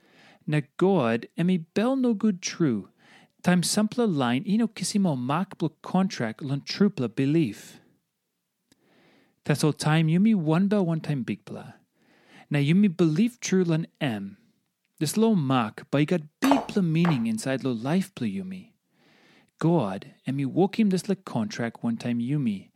Na God, emi bel no good true. Time sample line ino e kissing mark blo contract lo triple belief. Táso time you me bel one time bigpla. Now, you may believe true, Lan M. This little mark, but he got big plum meaning inside lo life plum. God, em you walk him this like contract one time, you Na